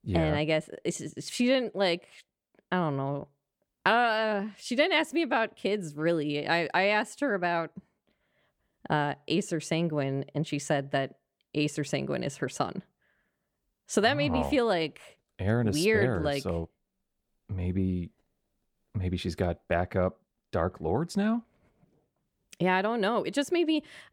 and I guess just, she didn't like. I don't know. Uh, she didn't ask me about kids, really. I I asked her about uh Acer Sanguine, and she said that Acer Sanguine is her son. So that oh. made me feel like Aaron weird, is weird. Like, so maybe, maybe she's got backup Dark Lords now. Yeah, I don't know. It just made me.